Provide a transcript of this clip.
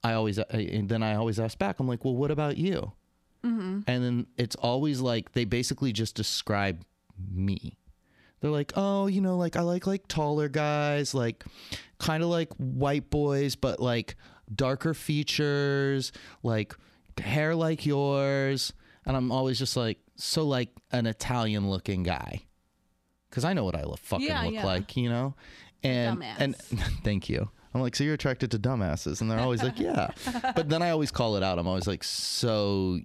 I always, I, and then I always ask back. I'm like, well, what about you? Mm-hmm. And then it's always like they basically just describe me. They're like, oh, you know, like I like like taller guys, like. Kind of like white boys, but like darker features, like hair like yours, and I'm always just like so like an Italian looking guy, because I know what I lo- fucking yeah, look fucking yeah. look like, you know, and Dumbass. and thank you. I'm like, so you're attracted to dumbasses, and they're always like, yeah, but then I always call it out. I'm always like, so